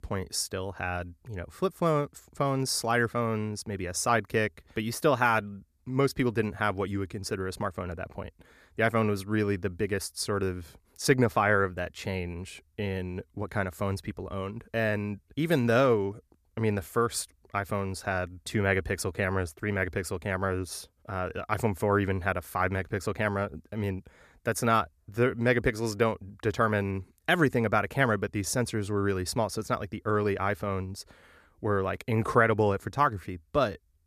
point still had, you know, flip phones, slider phones, maybe a sidekick, but you still had, most people didn't have what you would consider a smartphone at that point. The iPhone was really the biggest sort of. Signifier of that change in what kind of phones people owned. And even though, I mean, the first iPhones had two megapixel cameras, three megapixel cameras, uh, iPhone 4 even had a five megapixel camera. I mean, that's not, the megapixels don't determine everything about a camera, but these sensors were really small. So it's not like the early iPhones were like incredible at photography, but